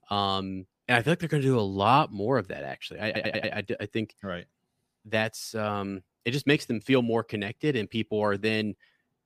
um and i feel like they're gonna do a lot more of that actually i i, I think right that's um it just makes them feel more connected and people are then